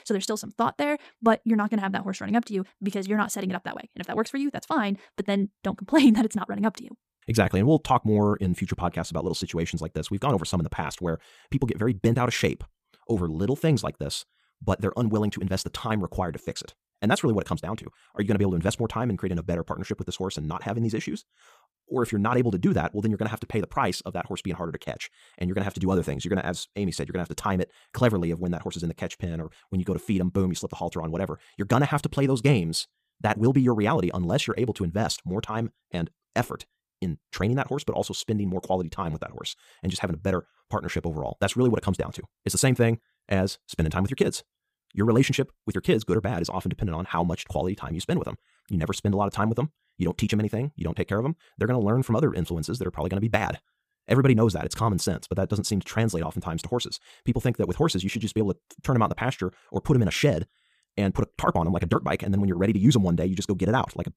So there's still some thought there, but you're not going to have that horse running up to you because you're not setting it up that way. And if that works for you, that's fine, but then don't complain that it's not running up to you. Exactly. And we'll talk more in future podcasts about little situations like this. We've gone over some in the past where people get very bent out of shape over little things like this, but they're unwilling to invest the time required to fix it, and that's really what it comes down to. Are you going to be able to invest more time and create a better partnership with this horse and not having these issues, or if you're not able to do that, well, then you're going to have to pay the price of that horse being harder to catch, and you're going to have to do other things. You're going to, as Amy said, you're going to have to time it cleverly of when that horse is in the catch pen or. When you go to feed them, boom, you slip the halter on, whatever. You're going to have to play those games. That will be your reality unless you're able to invest more time and effort in training that horse, but also spending more quality time with that horse and just having a better partnership overall. That's really what it comes down to. It's the same thing as spending time with your kids, your relationship. With your kids, good or bad, is often dependent on how much quality time you spend with them. You never spend a lot of time with them. You don't teach them anything. You don't take care of them. They're going to learn from other influences that are probably going to be bad. Everybody knows that. It's common sense, but that doesn't seem to translate oftentimes to horses. People think that with horses, you should just be able to turn them out in the pasture or put them in a shed. And put a tarp on them like a dirt bike, and then when you're ready to use them one day, you just go get it out, like a